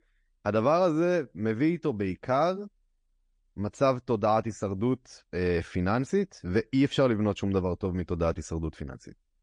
הדבר הזה מביא איתו בעיקר מצב תודעת הישרדות אה, פיננסית, ואי אפשר לבנות שום דבר טוב מתודעת הישרדות פיננסית.